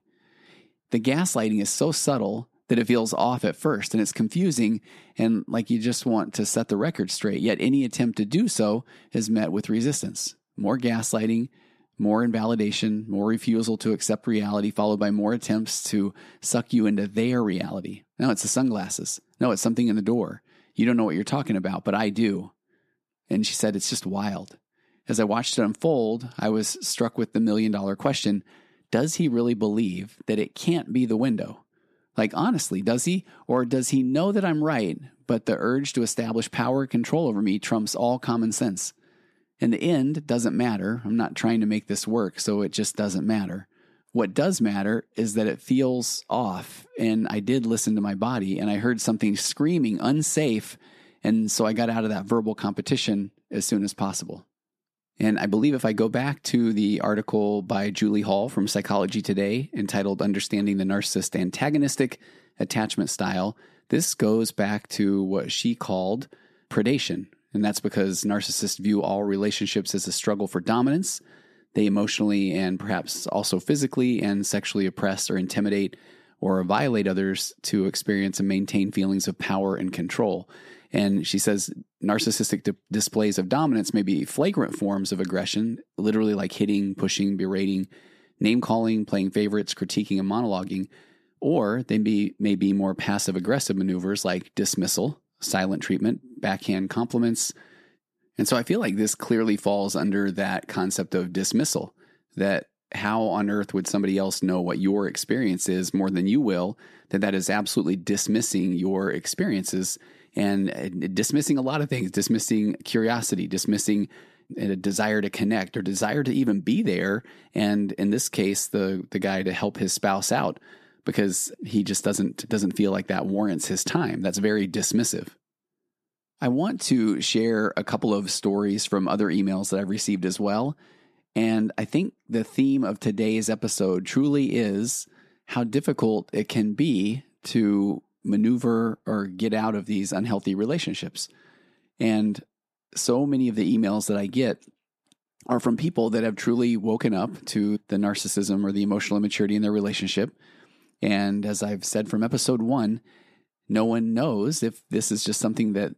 The gaslighting is so subtle that it feels off at first and it's confusing and like you just want to set the record straight, yet, any attempt to do so is met with resistance. More gaslighting more invalidation, more refusal to accept reality followed by more attempts to suck you into their reality. No, it's the sunglasses. No, it's something in the door. You don't know what you're talking about, but I do. And she said it's just wild. As I watched it unfold, I was struck with the million dollar question, does he really believe that it can't be the window? Like honestly, does he? Or does he know that I'm right, but the urge to establish power and control over me trumps all common sense. And the end doesn't matter. I'm not trying to make this work, so it just doesn't matter. What does matter is that it feels off. And I did listen to my body and I heard something screaming unsafe. And so I got out of that verbal competition as soon as possible. And I believe if I go back to the article by Julie Hall from Psychology Today entitled Understanding the Narcissist Antagonistic Attachment Style, this goes back to what she called predation. And that's because narcissists view all relationships as a struggle for dominance. They emotionally and perhaps also physically and sexually oppress or intimidate or violate others to experience and maintain feelings of power and control. And she says narcissistic d- displays of dominance may be flagrant forms of aggression, literally like hitting, pushing, berating, name calling, playing favorites, critiquing, and monologuing. Or they may be more passive aggressive maneuvers like dismissal silent treatment, backhand compliments. And so I feel like this clearly falls under that concept of dismissal that how on earth would somebody else know what your experience is more than you will that that is absolutely dismissing your experiences and dismissing a lot of things dismissing curiosity, dismissing a desire to connect or desire to even be there and in this case the the guy to help his spouse out because he just doesn't, doesn't feel like that warrants his time. That's very dismissive. I want to share a couple of stories from other emails that I've received as well. And I think the theme of today's episode truly is how difficult it can be to maneuver or get out of these unhealthy relationships. And so many of the emails that I get are from people that have truly woken up to the narcissism or the emotional immaturity in their relationship and as i've said from episode one no one knows if this is just something that